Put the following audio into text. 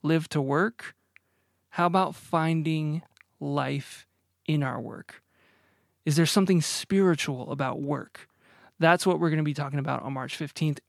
live to work how about finding life in our work is there something spiritual about work that's what we're going to be talking about on march 15th